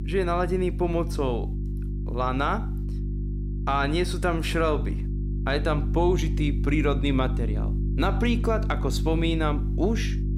že je naladený pomocou lana a nie sú tam šrelby. A je tam použitý prírodný materiál. Napríklad, ako spomínam, už